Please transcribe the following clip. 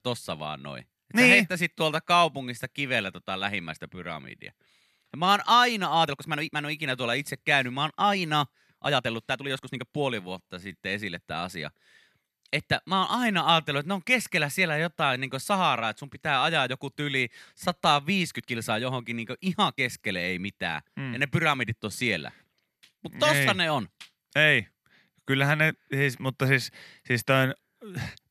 tossa vaan noin. Niin. tuolta kaupungista kivellä tota lähimmäistä pyramidia. mä oon aina ajatellut, koska mä en, ole, mä en ole ikinä tuolla itse käynyt, mä oon aina ajatellut, tämä tuli joskus niinku puoli vuotta sitten esille tämä asia, että mä oon aina ajatellut, että ne on keskellä siellä jotain niinku saharaa, että sun pitää ajaa joku tyli 150 kilsaa johonkin niinku ihan keskelle, ei mitään. Mm. Ja ne pyramidit on siellä. Mut tosta ne on. Ei. Kyllähän ne, siis, mutta siis, siis tämän,